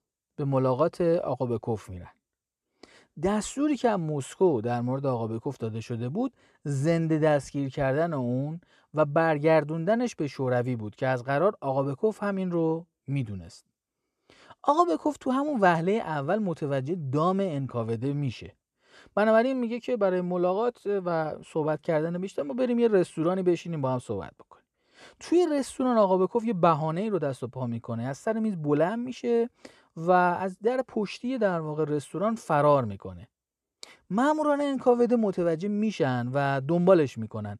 به ملاقات آقا به میرن دستوری که از موسکو در مورد آقا داده شده بود زنده دستگیر کردن اون و برگردوندنش به شوروی بود که از قرار آقا همین رو میدونست آقا بکوف تو همون وهله اول متوجه دام انکاوده میشه بنابراین میگه که برای ملاقات و صحبت کردن بیشتر ما بریم یه رستورانی بشینیم با هم صحبت بکنیم توی رستوران آقا بکوف یه بهانه‌ای رو دست و پا میکنه از سر میز بلند میشه و از در پشتی در واقع رستوران فرار میکنه ماموران انکاوده متوجه میشن و دنبالش میکنن